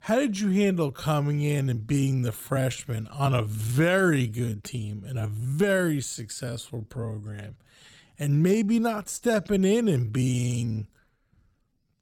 how did you handle coming in and being the freshman on a very good team and a very successful program and maybe not stepping in and being